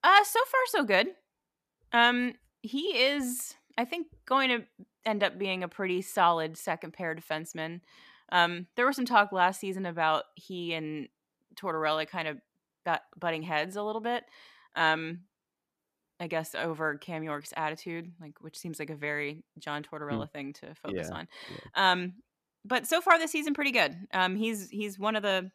Uh, so far so good. Um, he is, I think, going to end up being a pretty solid second pair defenseman. Um, there was some talk last season about he and Tortorella kind of got bat- butting heads a little bit. Um, I guess over Cam York's attitude, like which seems like a very John Tortorella hmm. thing to focus yeah. on. Yeah. Um, but so far this season, pretty good. Um, he's he's one of the